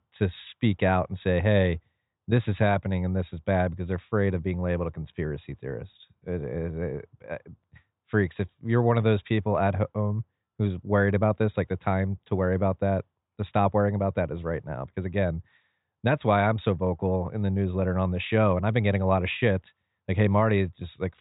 to speak out and say hey this is happening and this is bad because they're afraid of being labeled a conspiracy theorist it, it, it, it, it, freaks if you're one of those people at home who's worried about this like the time to worry about that to stop worrying about that is right now because again that's why i'm so vocal in the newsletter and on the show and i've been getting a lot of shit like hey marty just like